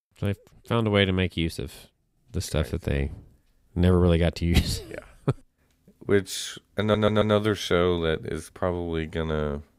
they found a way to make use of the stuff Kite that they never really got to use. yeah. Which another show that is probably gonna